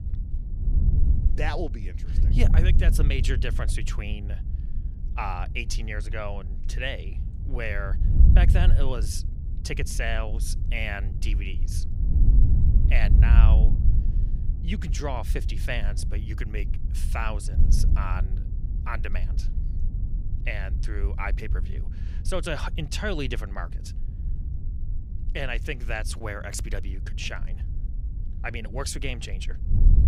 That will be interesting. Yeah, I think that's a major difference between uh, 18 years ago and today, where back then it was ticket sales and DVDs. And now you can draw 50 fans, but you can make thousands on on demand and through iPay per view. So it's an h- entirely different market and i think that's where xpw could shine i mean it works for game changer